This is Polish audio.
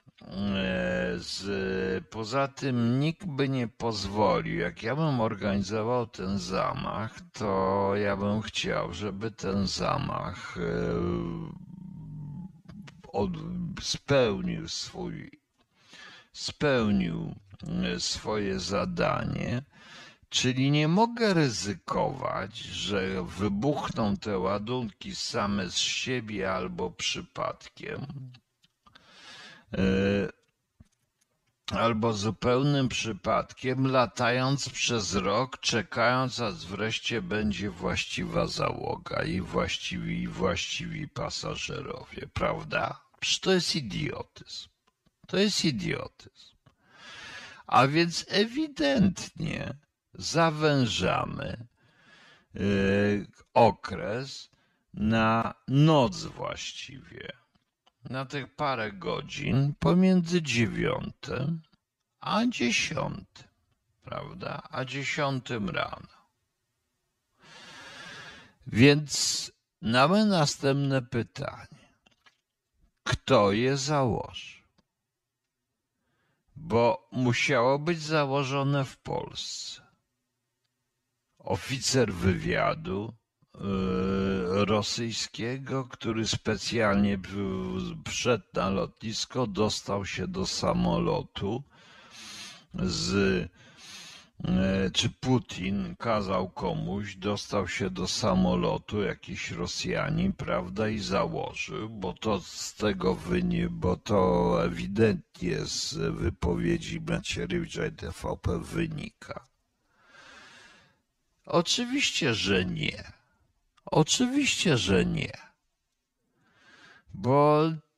z, poza tym nikt by nie pozwolił, jak ja bym organizował ten zamach, to ja bym chciał, żeby ten zamach od, spełnił, swój, spełnił swoje zadanie, czyli nie mogę ryzykować, że wybuchną te ładunki same z siebie albo przypadkiem. Albo zupełnym przypadkiem latając przez rok, czekając, aż wreszcie będzie właściwa załoga i właściwi, i właściwi pasażerowie, prawda? Czy to jest idiotyzm? To jest idiotyzm. A więc ewidentnie zawężamy y, okres na noc właściwie, na tych parę godzin pomiędzy dziewiątym a dziesiątym, prawda? A dziesiątym rano. Więc mamy następne pytanie: kto je założy? Bo musiało być założone w Polsce. Oficer wywiadu rosyjskiego, który specjalnie wszedł na lotnisko, dostał się do samolotu, z, czy Putin kazał komuś, dostał się do samolotu, jakiś Rosjani, prawda, i założył, bo to, z tego wyni- bo to ewidentnie z wypowiedzi Macierewicza i TVP wynika. Oczywiście, że nie. Oczywiście, że nie. Bo